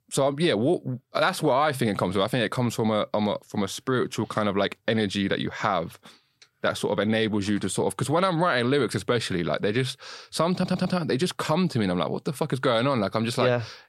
so I'm, yeah, what, that's what I think it comes from. I think it comes from a from a spiritual kind of like energy that you have. That sort of enables you to sort of because when I'm writing lyrics, especially, like they just sometimes they just come to me. and I'm like, what the fuck is going on? Like I'm just like, yeah.